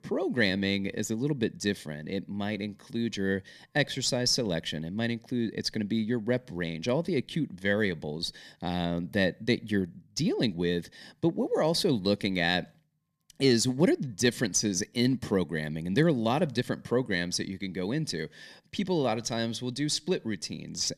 programming is a little bit different. It might include your exercise selection. It might include it's going to be your rep range, all the acute variables um, that that you're dealing with. But what we're also looking at. Is what are the differences in programming? And there are a lot of different programs that you can go into. People a lot of times will do split routines,